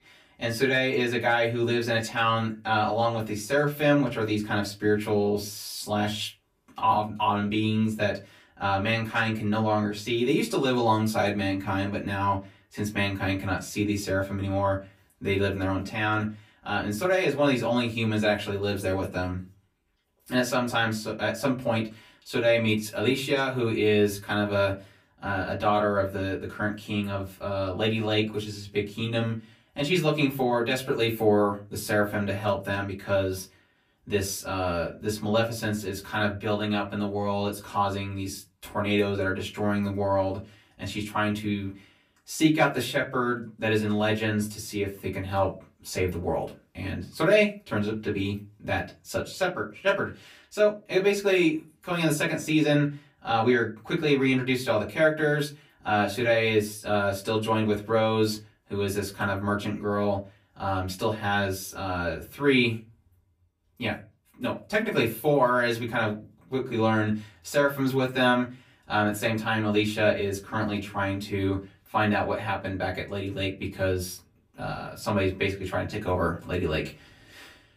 and today is a guy who lives in a town uh, along with the seraphim, which are these kind of spiritual slash autumn beings that uh, mankind can no longer see. they used to live alongside mankind, but now, since mankind cannot see these seraphim anymore, they live in their own town. Uh, and Sude is one of these only humans that actually lives there with them. and at some, time, at some point, today meets alicia, who is kind of a a daughter of the, the current king of uh, lady lake, which is his big kingdom. And she's looking for desperately for the seraphim to help them because this uh, this maleficence is kind of building up in the world. It's causing these tornadoes that are destroying the world, and she's trying to seek out the shepherd that is in legends to see if they can help save the world. And Sudee turns up to be that such separate Shepherd. So it basically, coming in the second season, uh, we are quickly reintroduced to all the characters. Uh, Sudee is uh, still joined with Rose. Who is this kind of merchant girl? Um, still has uh, three, yeah, no, technically four, as we kind of quickly learn, seraphims with them. Um, at the same time, Alicia is currently trying to find out what happened back at Lady Lake because uh, somebody's basically trying to take over Lady Lake.